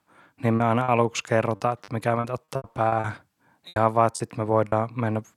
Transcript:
niin me aina aluksi kerrotaan, että mikä meitä ottaa päähän. Ihan vaan, että sitten me voidaan mennä